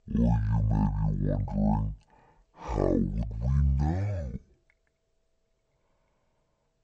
Or you may be wondering how would we know?